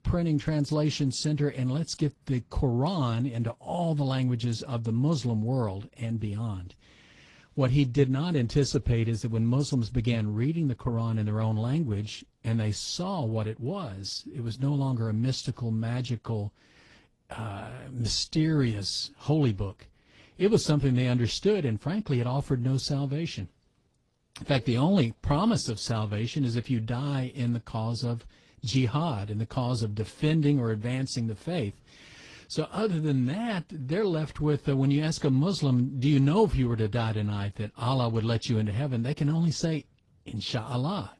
printing translation center, and let's get the Quran into all the languages of the Muslim world and beyond. What he did not anticipate is that when Muslims began reading the Quran in their own language and they saw what it was, it was no longer a mystical, magical, uh, mysterious, holy book. It was something they understood, and frankly, it offered no salvation. In fact, the only promise of salvation is if you die in the cause of jihad, in the cause of defending or advancing the faith. So other than that, they're left with, uh, when you ask a Muslim, do you know if you were to die tonight that Allah would let you into heaven, they can only say, Inshallah,